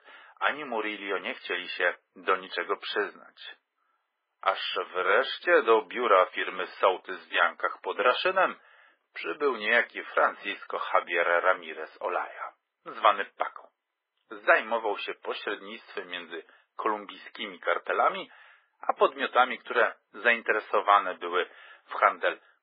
ani Murillo nie chcieli się do niczego przyznać. Aż wreszcie do biura firmy Sołty z Wiankach pod Raszynem przybył niejaki Francisco Javier Ramirez Olaya, zwany paką. Zajmował się pośrednictwem między kolumbijskimi kartelami. A podmiotami, które zainteresowane były w handel